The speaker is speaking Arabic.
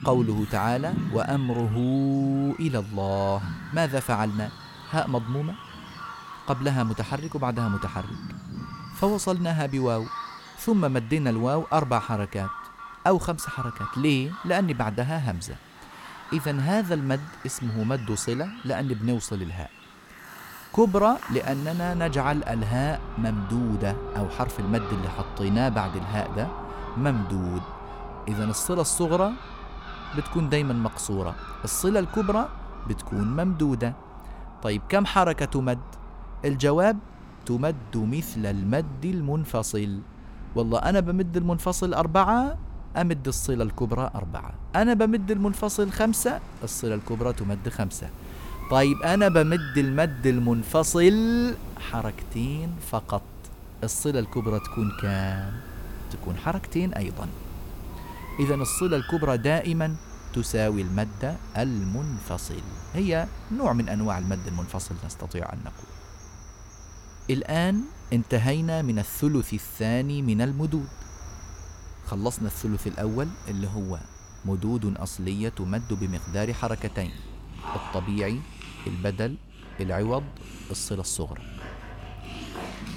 قوله تعالى: وامره الى الله. ماذا فعلنا؟ هاء مضمومه قبلها متحرك وبعدها متحرك. فوصلناها بواو ثم مدينا الواو اربع حركات او خمس حركات، ليه؟ لان بعدها همزه. اذا هذا المد اسمه مد صله لان بنوصل الهاء. كبرى لأننا نجعل الهاء ممدودة أو حرف المد اللي حطيناه بعد الهاء ده ممدود إذا الصلة الصغرى بتكون دايما مقصورة الصلة الكبرى بتكون ممدودة طيب كم حركة تمد؟ الجواب تمد مثل المد المنفصل والله أنا بمد المنفصل أربعة أمد الصلة الكبرى أربعة أنا بمد المنفصل خمسة الصلة الكبرى تمد خمسة طيب أنا بمد المد المنفصل حركتين فقط، الصلة الكبرى تكون كام؟ تكون حركتين أيضاً. إذا الصلة الكبرى دائماً تساوي المد المنفصل، هي نوع من أنواع المد المنفصل نستطيع أن نقول. الآن انتهينا من الثلث الثاني من المدود. خلصنا الثلث الأول اللي هو مدود أصلية تمد بمقدار حركتين، الطبيعي البدل، العوض، الصلة الصغرى.